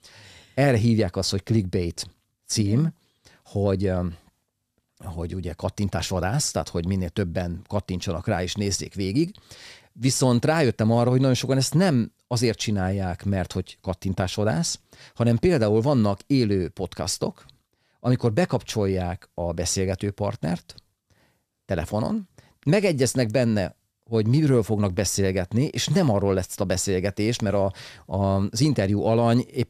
Erre hívják azt, hogy clickbait cím, hogy, hogy ugye kattintás vadász, tehát hogy minél többen kattintsanak rá és nézzék végig. Viszont rájöttem arra, hogy nagyon sokan ezt nem azért csinálják, mert hogy kattintás hanem például vannak élő podcastok, amikor bekapcsolják a beszélgető partnert telefonon, megegyeznek benne hogy miről fognak beszélgetni, és nem arról lesz a beszélgetés, mert a, a, az interjú alany